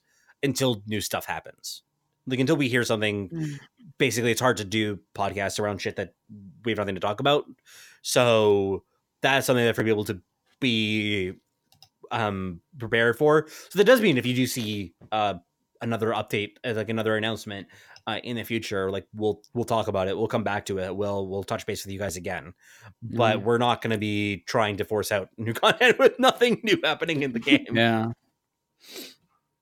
until new stuff happens. Like, until we hear something, mm. basically, it's hard to do podcasts around shit that we have nothing to talk about. So, that's something that for able to be um prepared for. So, that does mean if you do see uh another update, like another announcement, uh, in the future, like we'll we'll talk about it, we'll come back to it, we'll we'll touch base with you guys again, but yeah. we're not going to be trying to force out new content with nothing new happening in the game. Yeah,